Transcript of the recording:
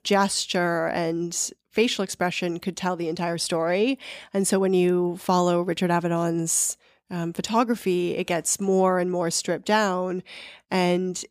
gesture and facial expression could tell the entire story. And so when you follow Richard Avedon's um, photography, it gets more and more stripped down. And